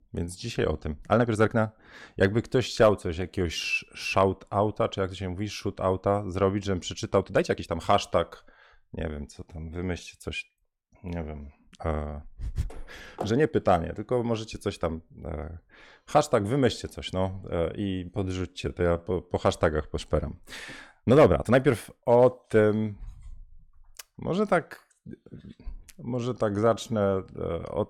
więc dzisiaj o tym. Ale najpierw zerknę. Jakby ktoś chciał coś, jakiegoś shout auta czy jak to się mówi, shoot zrobić, żebym przeczytał, to dajcie jakiś tam hashtag. Nie wiem, co tam. Wymyślcie coś. Nie wiem. Eee, że nie pytanie, tylko możecie coś tam. Eee, hashtag, wymyślcie coś, no eee, i podrzućcie to. Ja po, po hashtagach posperam. No dobra, to najpierw o tym. Może tak. Może tak zacznę